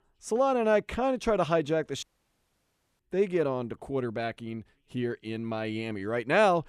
Solana and I kind of try to hijack the they get on to quarterbacking here in Miami. Right now,